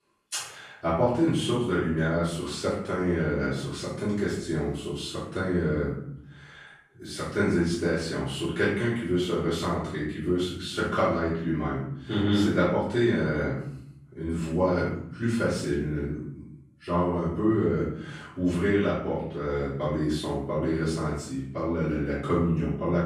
Apporter une source de lumière sur, certains, euh, sur certaines questions, sur certains, euh, certaines hésitations, sur quelqu'un qui veut se recentrer, qui veut se connaître lui-même, mm-hmm. c'est d'apporter euh, une voie plus facile, une, genre un peu euh, ouvrir la porte euh, par les sons, par les ressentis, par la, la, la communion, par la